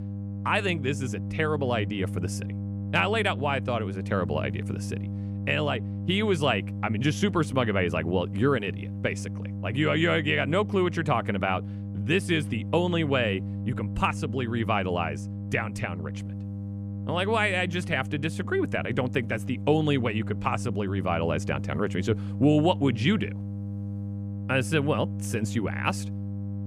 I think this is a terrible idea for the city. And I laid out why I thought it was a terrible idea for the city. And like, he was like, I mean, just super smug about it. He's like, well, you're an idiot, basically. Like, you, you, you got no clue what you're talking about. This is the only way you can possibly revitalize downtown Richmond. I'm like, well, I just have to disagree with that. I don't think that's the only way you could possibly revitalize downtown Richmond. So, well, what would you do? I said, well, since you asked,